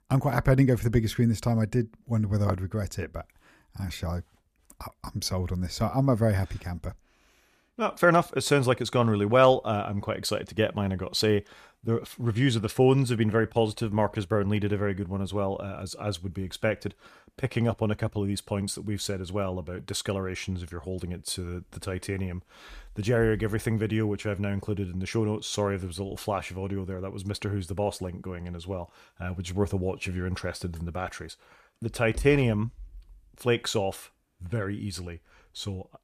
I'm quite happy I didn't go for the bigger screen this time. I did wonder whether I'd regret it, but actually I I'm sold on this. So I'm a very happy camper. No, fair enough. It sounds like it's gone really well. Uh, I'm quite excited to get mine. I got to say. The f- reviews of the phones have been very positive. Marcus Brown-Lee did a very good one as well, uh, as as would be expected. Picking up on a couple of these points that we've said as well about discolorations if you're holding it to the, the titanium. The Jerry rig Everything video, which I've now included in the show notes. Sorry if there was a little flash of audio there. That was Mr. Who's the Boss link going in as well, uh, which is worth a watch if you're interested in the batteries. The titanium flakes off. Very easily. So